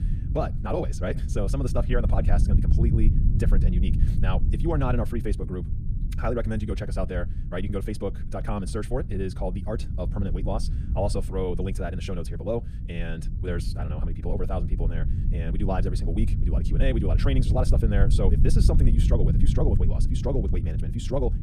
But not always, right? so some of the stuff here in the podcast is going to be completely different and unique. Now, if you are not in our free Facebook group, highly recommend you go check us out there, right? You can go to facebook.com and search for it. It is called The Art of Permanent Weight Loss i'll also throw the link to that in the show notes here below and there's i don't know how many people over a thousand people in there and we do lives every single week we do a lot of q&a we do a lot of trainings there's a lot of stuff in there so if this is something that you struggle with if you struggle with weight loss if you struggle with weight management if you struggle